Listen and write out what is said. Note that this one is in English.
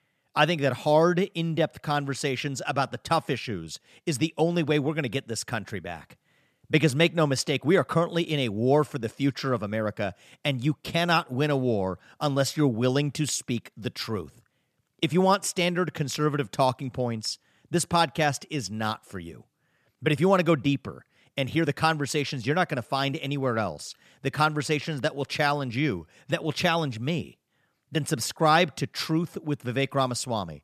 I think that hard, in depth conversations about the tough issues is the only way we're going to get this country back. Because make no mistake, we are currently in a war for the future of America, and you cannot win a war unless you're willing to speak the truth. If you want standard conservative talking points, this podcast is not for you. But if you want to go deeper, and hear the conversations you're not going to find anywhere else, the conversations that will challenge you, that will challenge me, then subscribe to Truth with Vivek Ramaswamy